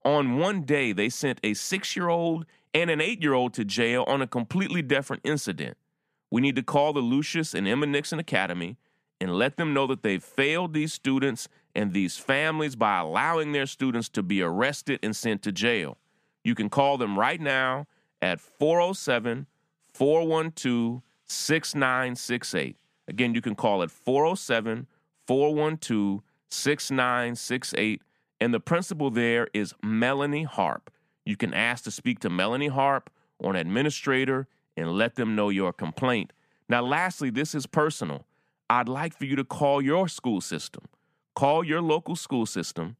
On one day they sent a 6-year-old and an 8-year-old to jail on a completely different incident. We need to call the Lucius and Emma Nixon Academy and let them know that they failed these students and these families by allowing their students to be arrested and sent to jail. You can call them right now at 407-412-6968. Again, you can call at 407-412-6968. And the principal there is Melanie Harp. You can ask to speak to Melanie Harp or an administrator and let them know your complaint. Now, lastly, this is personal. I'd like for you to call your school system. Call your local school system